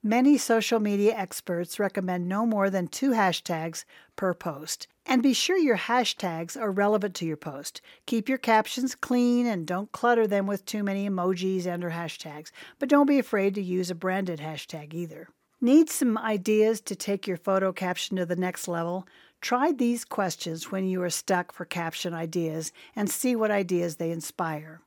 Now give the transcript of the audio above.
Many social media experts recommend no more than two hashtags per post. And be sure your hashtags are relevant to your post. Keep your captions clean and don't clutter them with too many emojis and hashtags, but don't be afraid to use a branded hashtag either. Need some ideas to take your photo caption to the next level? Try these questions when you are stuck for caption ideas and see what ideas they inspire.